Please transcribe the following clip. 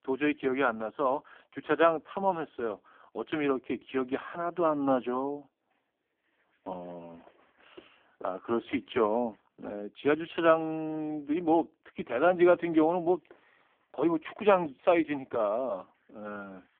도저히 기억이 안 나서 주차장 탐험했어요. 어쩜 이렇게 기억이 하나도 안 나죠. 어아 그럴 수 있죠. 네, 지하주차장들이 뭐, 특히 대단지 같은 경우는 뭐, 거의 뭐 축구장 사이즈니까, 네,